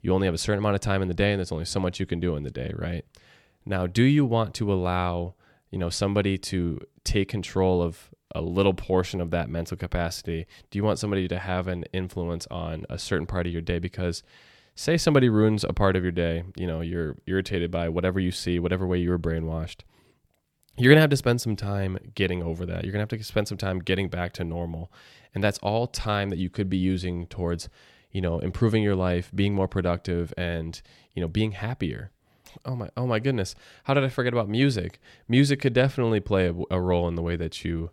You only have a certain amount of time in the day, and there's only so much you can do in the day, right? Now, do you want to allow, you know, somebody to take control of a little portion of that mental capacity? Do you want somebody to have an influence on a certain part of your day? Because say somebody ruins a part of your day, you know, you're irritated by whatever you see, whatever way you were brainwashed. You're going to have to spend some time getting over that. You're going to have to spend some time getting back to normal. And that's all time that you could be using towards, you know, improving your life, being more productive and, you know, being happier. Oh my oh my goodness. How did I forget about music? Music could definitely play a, a role in the way that you